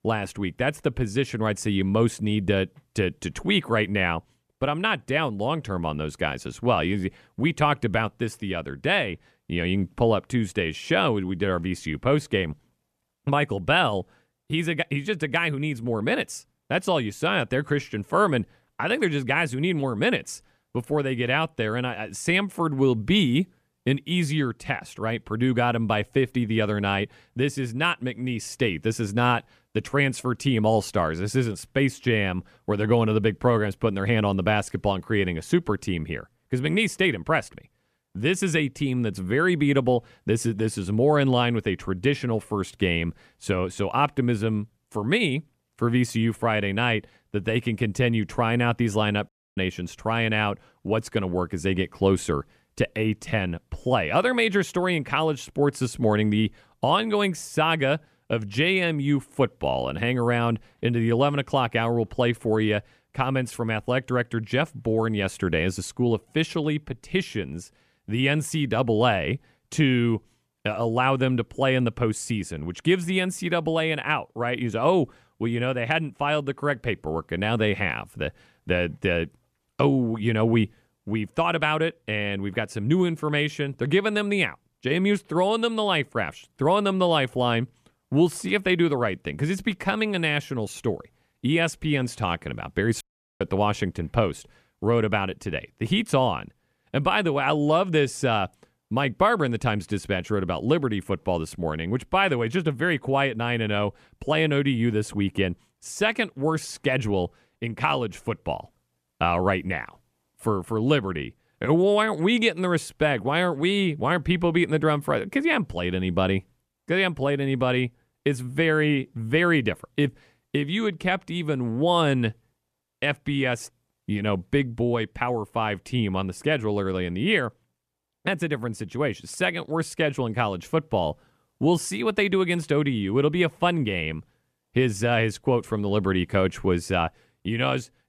last week. That's the position where I'd say you most need to to, to tweak right now. But I'm not down long term on those guys as well. We talked about this the other day. You know, you can pull up Tuesday's show. We did our VCU post game. Michael Bell. He's a guy, he's just a guy who needs more minutes. That's all you saw out there. Christian Furman. I think they're just guys who need more minutes before they get out there and I, Samford will be an easier test, right? Purdue got him by 50 the other night. This is not McNeese State. This is not the transfer team all-stars. This isn't Space Jam where they're going to the big programs putting their hand on the basketball and creating a super team here. Cuz McNeese State impressed me. This is a team that's very beatable. This is this is more in line with a traditional first game. So so optimism for me for VCU Friday night. That they can continue trying out these lineup combinations, trying out what's going to work as they get closer to A10 play. Other major story in college sports this morning the ongoing saga of JMU football. And hang around into the 11 o'clock hour, we'll play for you. Comments from Athletic Director Jeff Bourne yesterday as the school officially petitions the NCAA to allow them to play in the postseason, which gives the NCAA an out, right? He's, oh, well, you know, they hadn't filed the correct paperwork and now they have. The, the, the, oh, you know, we, we've thought about it and we've got some new information. They're giving them the out. JMU's throwing them the life raft, throwing them the lifeline. We'll see if they do the right thing because it's becoming a national story. ESPN's talking about Barry Sferluga at the Washington Post wrote about it today. The heat's on. And by the way, I love this. Uh, mike barber in the times dispatch wrote about liberty football this morning which by the way is just a very quiet 9-0 and playing odu this weekend second worst schedule in college football uh, right now for, for liberty and, well, why aren't we getting the respect why aren't we? Why aren't people beating the drum for you because you haven't played anybody because you haven't played anybody it's very very different If if you had kept even one fbs you know big boy power five team on the schedule early in the year that's a different situation. Second worst schedule in college football. We'll see what they do against ODU. It'll be a fun game. His, uh, his quote from the Liberty coach was, uh, "You know, as,